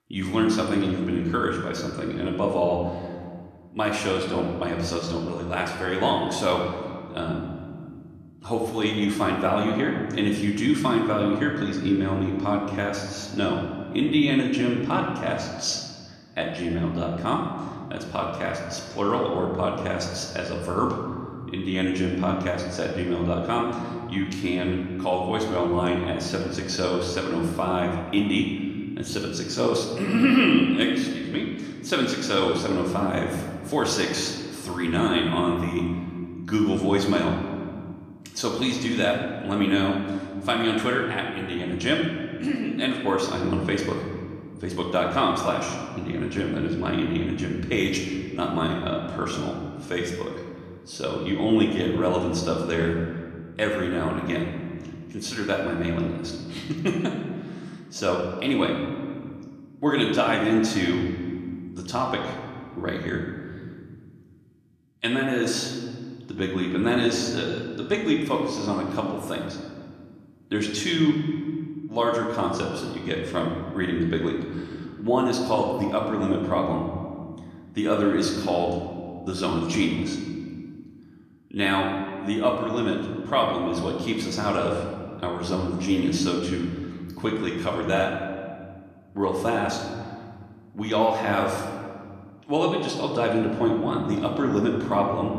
you've learned something and you've been encouraged by something. And above all, my shows don't, my episodes don't really last very long. So, um, Hopefully, you find value here. And if you do find value here, please email me podcasts. No, Indiana Gym Podcasts at gmail.com. That's podcasts plural or podcasts as a verb. Indiana at gmail.com. You can call the voicemail line at and 760 705 Indy. That's 760 705 4639 on the Google Voicemail. So please do that. Let me know. Find me on Twitter, at Indiana Jim. And of course, I am on Facebook, facebook.com slash Indiana Jim. That is my Indiana Jim page, not my uh, personal Facebook. So you only get relevant stuff there every now and again. Consider that my mailing list. so anyway, we're going to dive into the topic right here. And that is... The big leap, and that is uh, the big leap focuses on a couple things. There's two larger concepts that you get from reading the big leap. One is called the upper limit problem. The other is called the zone of genius. Now, the upper limit problem is what keeps us out of our zone of genius. So, to quickly cover that real fast, we all have. Well, let me just all dive into point one: the upper limit problem.